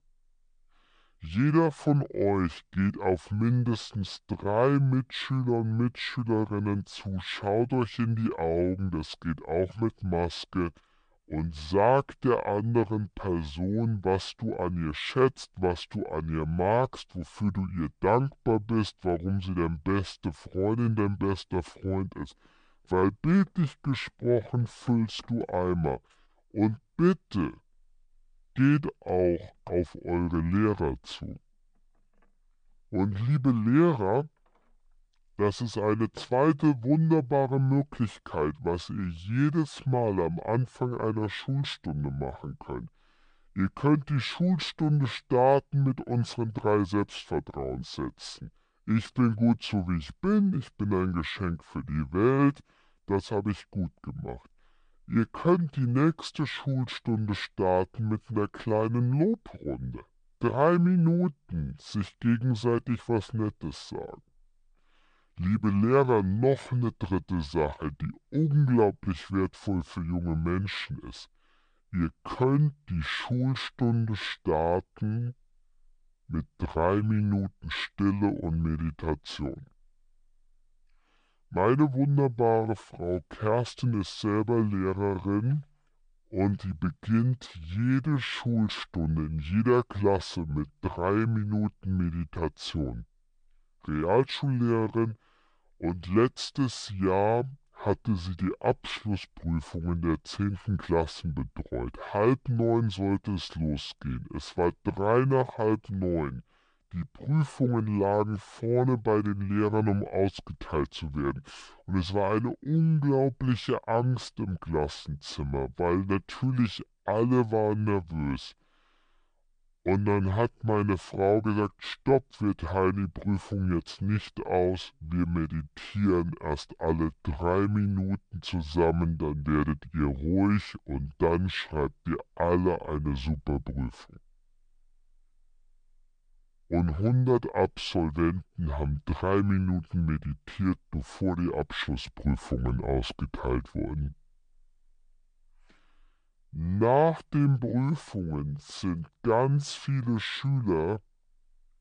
Jeder von euch geht auf mindestens drei Mitschüler und Mitschülerinnen zu, schaut euch in die Augen, das geht auch mit Maske, und sagt der anderen Person, was du an ihr schätzt, was du an ihr magst, wofür du ihr dankbar bist, warum sie dein beste Freundin, dein bester Freund ist, weil bildlich gesprochen füllst du Eimer. Und bitte, Geht auch auf eure Lehrer zu. Und liebe Lehrer, das ist eine zweite wunderbare Möglichkeit, was ihr jedes Mal am Anfang einer Schulstunde machen könnt. Ihr könnt die Schulstunde starten mit unseren drei Selbstvertrauenssätzen. Ich bin gut so wie ich bin, ich bin ein Geschenk für die Welt, das habe ich gut gemacht. Ihr könnt die nächste Schulstunde starten mit einer kleinen Lobrunde. Drei Minuten, sich gegenseitig was Nettes sagen. Liebe Lehrer, noch eine dritte Sache, die unglaublich wertvoll für junge Menschen ist. Ihr könnt die Schulstunde starten mit drei Minuten Stille und Meditation. Meine wunderbare Frau Kerstin ist selber Lehrerin und die beginnt jede Schulstunde in jeder Klasse mit drei Minuten Meditation. Realschullehrerin. Und letztes Jahr hatte sie die Abschlussprüfungen der zehnten Klassen betreut. Halb neun sollte es losgehen. Es war drei nach halb neun. Die Prüfungen lagen vorne bei den Lehrern, um ausgeteilt zu werden. Und es war eine unglaubliche Angst im Klassenzimmer, weil natürlich alle waren nervös. Und dann hat meine Frau gesagt: "Stopp, wir teilen die Prüfung jetzt nicht aus. Wir meditieren erst alle drei Minuten zusammen. Dann werdet ihr ruhig und dann schreibt ihr alle eine super Prüfung." Und 100 Absolventen haben drei Minuten meditiert, bevor die Abschlussprüfungen ausgeteilt wurden. Nach den Prüfungen sind ganz viele Schüler